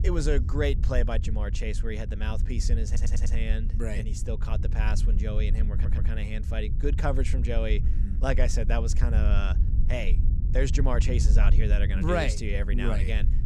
it was a great play by Jamar Chase where he had the mouthpiece in his hand right. and he still caught the pass when Joey and him were kind of hand fighting. Good coverage from Joey. Mm-hmm. Like I said, that was kind of, uh, hey, there's Jamar Chases out here that are going right. to do this to you every now right. and again.